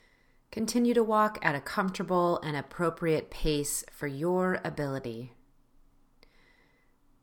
Continue to walk at a comfortable and appropriate pace for your ability.